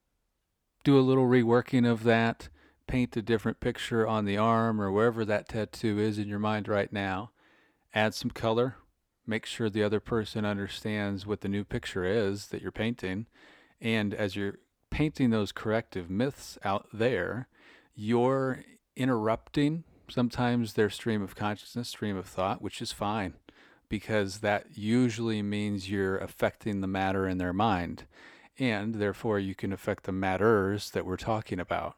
do a little reworking of that, paint a different picture on the arm or wherever that tattoo is in your mind right now? Add some color, make sure the other person understands what the new picture is that you're painting. And as you're painting those corrective myths out there, you're interrupting sometimes their stream of consciousness, stream of thought, which is fine because that usually means you're affecting the matter in their mind. And therefore, you can affect the matters that we're talking about.